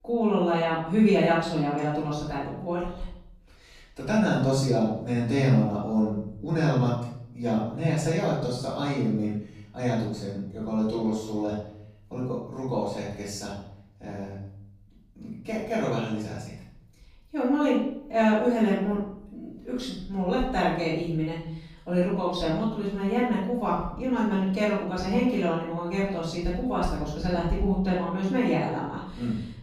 kuulolla ja hyviä jaksoja on vielä tulossa tälle vuodelle. Tänään tosiaan meidän teemana on unelmat ja ne sä tuossa aiemmin ajatuksen, joka oli tullut sulle, oliko rukoushetkessä. Ää, ke- kerro vähän lisää siitä. Joo, mä olin ää, yhdelle mun Yksi minulle tärkeä ihminen oli Rukouksia. Mulla tuli sellainen jännä kuva. Ilman että mä nyt kerron kuka se henkilö on, niin mä voin kertoa siitä kuvasta, koska se lähti puhuttelemaan myös meidän elämää.